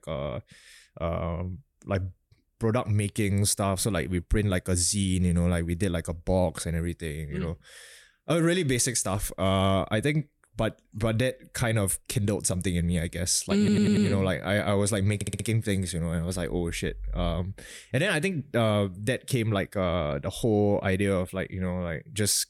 uh um uh, like product making stuff so like we print like a zine you know like we did like a box and everything you mm. know uh, really basic stuff uh i think but, but that kind of kindled something in me, I guess. Like, mm. you know, like I, I was like making things, you know, and I was like, oh shit. Um, and then I think uh, that came like uh, the whole idea of like, you know, like just